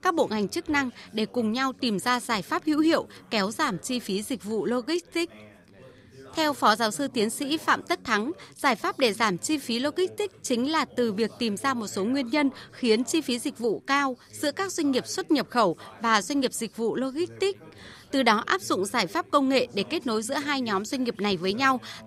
các bộ ngành chức năng để cùng nhau tìm ra giải pháp hữu hiệu kéo giảm chi phí dịch vụ logistics. Theo phó giáo sư tiến sĩ Phạm Tất Thắng, giải pháp để giảm chi phí logistics chính là từ việc tìm ra một số nguyên nhân khiến chi phí dịch vụ cao, giữa các doanh nghiệp xuất nhập khẩu và doanh nghiệp dịch vụ logistics, từ đó áp dụng giải pháp công nghệ để kết nối giữa hai nhóm doanh nghiệp này với nhau,